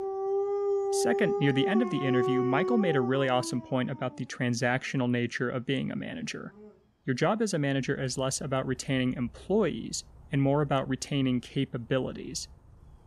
Second, near the end of the interview, Michael made a really awesome point about the transactional nature of being a manager. Your job as a manager is less about retaining employees and more about retaining capabilities.